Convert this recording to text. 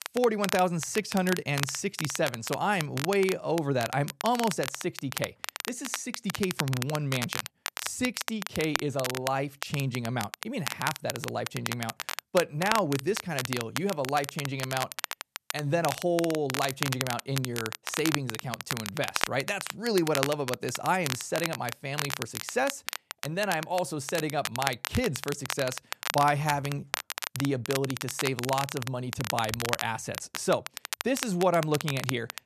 41,667. So I'm way over that. I'm almost at 60K. This is 60K from one mansion. 60K is a life changing amount. I mean, half that is a life changing amount. But now with this kind of deal, you have a life changing amount and then a whole life changing amount in your savings account to invest, right? That's really what I love about this. I am setting up my family for success. And then I'm also setting up my kids for success by having. The ability to save lots of money to buy more assets. So this is what I'm looking at here: